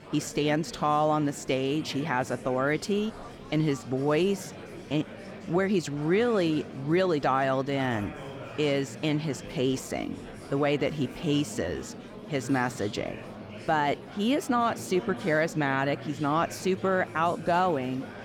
He stands tall on the stage. He has authority in his voice. And where he's really, really dialed in is in his pacing, the way that he paces his messaging. But he is not super charismatic. He's not super outgoing,